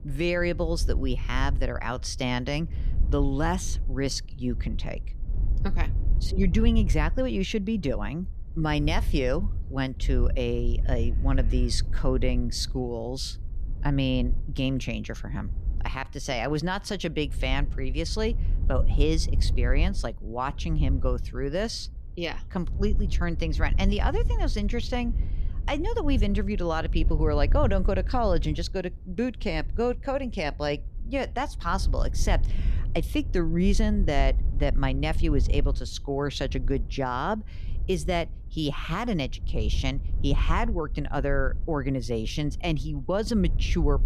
variables that we have that are outstanding, the less risk you can take. Okay. So you're doing exactly what you should be doing. My nephew went to a a one of these coding schools. I mean, game changer for him. I have to say, I was not such a big fan previously, but his experience like watching him go through this, yeah, completely turned things around. And the other thing that was interesting I know that we've interviewed a lot of people who are like, oh, don't go to college and just go to boot camp, go to coding camp. Like, yeah, that's possible. Except I think the reason that that my nephew was able to score such a good job is that he had an education. He had worked in other organizations, and he was a mature